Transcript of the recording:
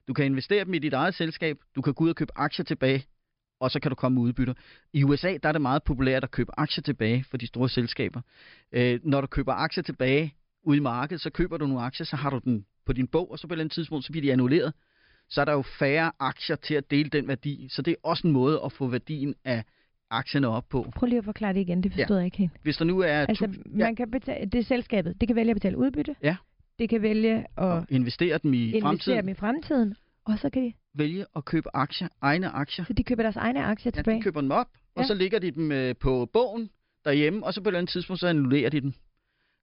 Du kan investere dem i dit eget selskab. Du kan gå ud og købe aktier tilbage, og så kan du komme med udbytter. I USA der er det meget populært at købe aktier tilbage for de store selskaber. Øh, når du køber aktier tilbage ude i markedet, så køber du nogle aktier, så har du den på din bog, og så på et eller andet tidspunkt, så bliver de annulleret. Så er der jo færre aktier til at dele den værdi, så det er også en måde at få værdien af aktierne op på. Prøv lige at forklare det igen, det forstod ja. jeg ikke helt. Hvis der nu er... Altså, tus- man ja. kan betale, det er selskabet, det kan vælge at betale udbytte. Ja. Det kan vælge at... Og investere dem i investere fremtiden. Investere i fremtiden, og så kan de... Vælge at købe aktier, egne aktier. Så de køber deres egne aktier tilbage. ja, tilbage? de køber dem op, og ja. så ligger de dem på bogen derhjemme, og så på et eller andet tidspunkt, så annullerer de dem.